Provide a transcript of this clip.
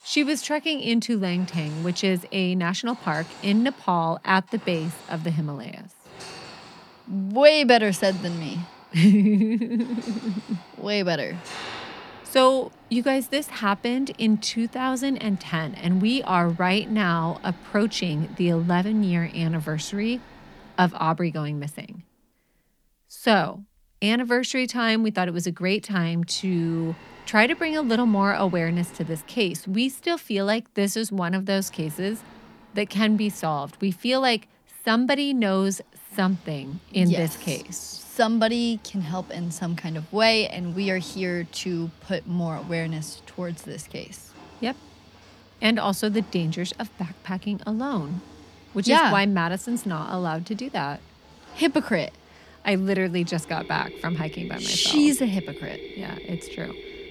She was trekking into Langtang, which is a national park in Nepal at the base of the Himalayas. Way better said than me. Way better. So, you guys, this happened in 2010, and we are right now approaching the 11 year anniversary of Aubrey going missing. So, anniversary time, we thought it was a great time to try to bring a little more awareness to this case. We still feel like this is one of those cases that can be solved. We feel like Somebody knows something in yes. this case. Somebody can help in some kind of way, and we are here to put more awareness towards this case. Yep. And also the dangers of backpacking alone, which yeah. is why Madison's not allowed to do that. Hypocrite. I literally just got back from hiking by myself. She's a hypocrite. Yeah, it's true.